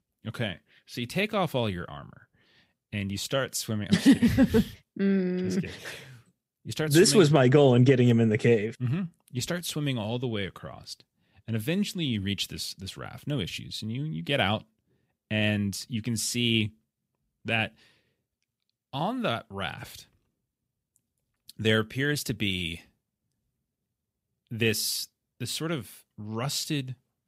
Okay, so you take off all your armor, and you start swimming. mm. You start. This swimming. was my goal in getting him in the cave. Mm-hmm. You start swimming all the way across, and eventually you reach this this raft. No issues, and you you get out, and you can see that on that raft there appears to be this, this sort of rusted